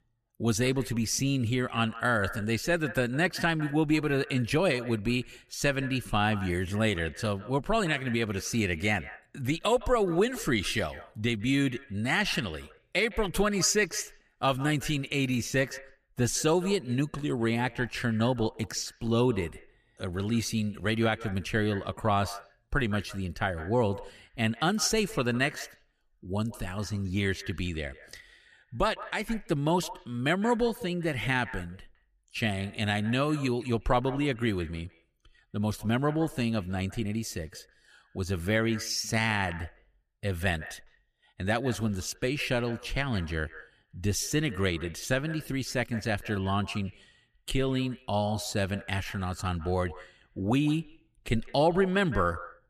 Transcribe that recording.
was able to be seen here on earth and they said that the next time we'll be able to enjoy it would be 75 years later so we're probably not going to be able to see it again the oprah winfrey show debuted nationally April 26th of 1986, the Soviet nuclear reactor Chernobyl exploded, uh, releasing radioactive material across pretty much the entire world and unsafe for the next 1,000 years to be there. But I think the most memorable thing that happened, Chang, and I know you'll, you'll probably agree with me, the most memorable thing of 1986 was a very sad event. And that was when the space shuttle Challenger disintegrated 73 seconds after launching, killing all seven astronauts on board. We can all remember